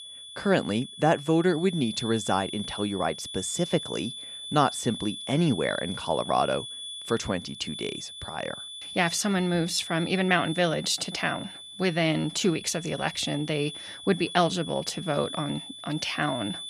Currently, that voter would need to reside in Telluride specifically, not simply anywhere in Colorado, for 22 days prior. Yeah, if someone moves from even Mountain Village to town within two weeks of the election, they would be eligible to vote on, on town